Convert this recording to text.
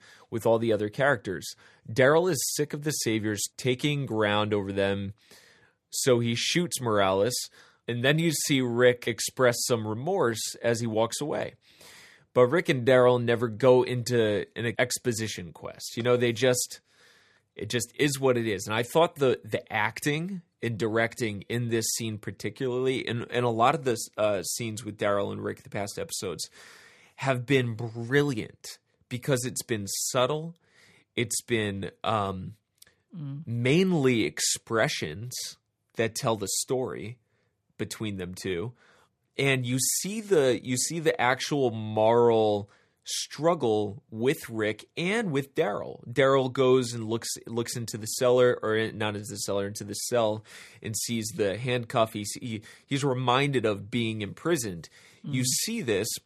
with all the other characters. Daryl is sick of the saviors taking ground over them, so he shoots Morales, and then you see Rick express some remorse as he walks away. But Rick and Daryl never go into an exposition quest. You know, they just. It just is what it is. And I thought the the acting and directing in this scene particularly, and, and a lot of the uh, scenes with Daryl and Rick the past episodes, have been brilliant because it's been subtle. It's been um, mm. mainly expressions that tell the story between them two. And you see the you see the actual moral struggle with rick and with daryl daryl goes and looks looks into the cellar or in, not into the cellar into the cell and sees the handcuff he's, he he's reminded of being imprisoned mm-hmm. you see this